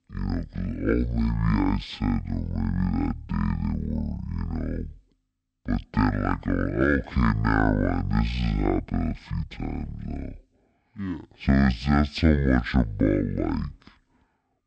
you know because oh maybe i said or maybe that day they were you know but then like oh, okay never mind this has happened a few times now yeah so it's not so much about like